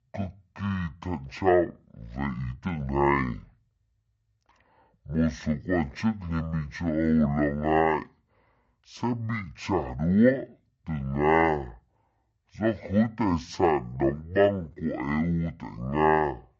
cực kỳ thận trọng về ý tưởng này. Một số quan chức Liên minh châu Âu lo ngại sẽ bị trả đũa từ Nga do khối tài sản đóng băng của EU tại Nga